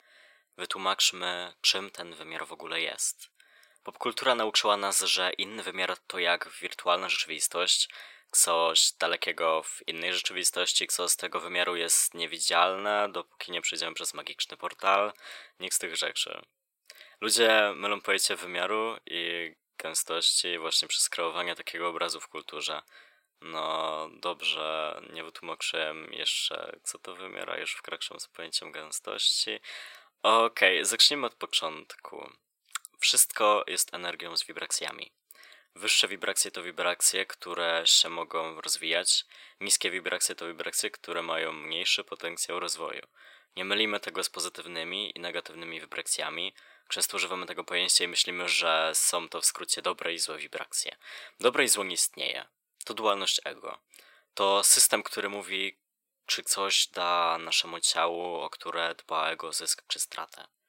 wytłumaczmy, czym ten wymiar w ogóle jest. Popkultura nauczyła nas, że inny wymiar to jak wirtualna rzeczywistość. Coś dalekiego w innej rzeczywistości, co z tego wymiaru jest niewidzialne, dopóki nie przejdziemy przez magiczny portal. Nikt z tych rzeczy. Ludzie mylą pojęcie wymiaru i gęstości właśnie przez kreowanie takiego obrazu w kulturze. No, dobrze, nie wytłumaczyłem jeszcze, co to wymiera, już wkraczam z pojęciem gęstości. Okej, okay, zacznijmy od początku. Wszystko jest energią z wibracjami. Wyższe wibracje to wibracje, które się mogą rozwijać. Niskie wibracje to wibracje, które mają mniejszy potencjał rozwoju. Nie mylimy tego z pozytywnymi i negatywnymi wibracjami, przez używamy tego pojęcia i myślimy, że są to w skrócie dobre i złe wibrakcje. Dobre i zło nie istnieje. To dualność ego. To system, który mówi, czy coś da naszemu ciału, o które dba ego zysk czy stratę.